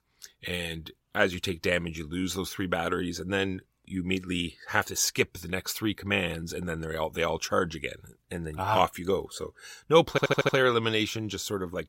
and as you take damage you lose those 3 batteries and then you immediately have to skip the next three commands and then they all they all charge again. And then ah. off you go. So no player elimination, just sort of